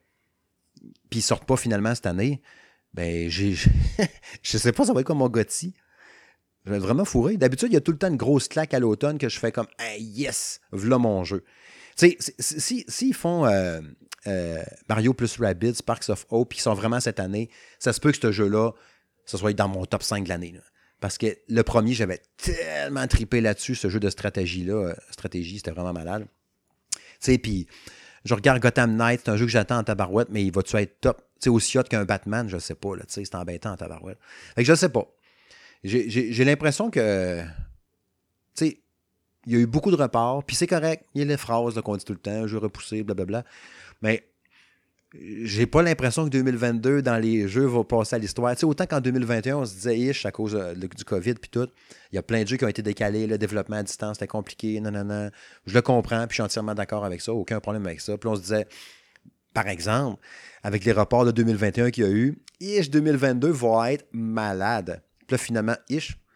puis ils sortent pas finalement cette année, ben, j'ai, je, je sais pas, ça va être comme mon Gotti. Je vais vraiment fourré. D'habitude, il y a tout le temps une grosse claque à l'automne que je fais comme, hey, yes, v'là mon jeu. Tu sais, s'ils si, si, si font euh, euh, Mario plus Rabbids, Parks of Hope, pis ils sont vraiment cette année, ça se peut que ce jeu-là, ça soit dans mon top 5 de l'année. Là. Parce que le premier, j'avais tellement tripé là-dessus, ce jeu de stratégie-là. Stratégie, c'était vraiment malade. Tu sais, pis. Je regarde Gotham Knight, c'est un jeu que j'attends en tabarouette, mais il va-tu être top? C'est aussi hot qu'un Batman, je sais pas. Là, t'sais, c'est embêtant en tabarouette. Fait que je sais pas. J'ai, j'ai, j'ai l'impression que, tu sais, il y a eu beaucoup de repas. Puis c'est correct. Il y a les phrases là, qu'on dit tout le temps, jeu repoussé, bla Mais j'ai pas l'impression que 2022 dans les jeux va passer à l'histoire tu sais, autant qu'en 2021 on se disait ish à cause du covid puis tout il y a plein de jeux qui ont été décalés le développement à distance était compliqué nan je le comprends puis je suis entièrement d'accord avec ça aucun problème avec ça puis on se disait par exemple avec les reports de 2021 qu'il y a eu ish 2022 va être malade puis finalement ish